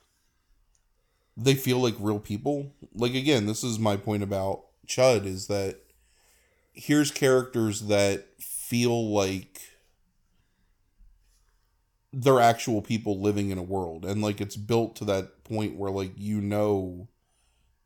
they feel like real people. Like again, this is my point about Chud is that here's characters that feel like they're actual people living in a world and like it's built to that point where like you know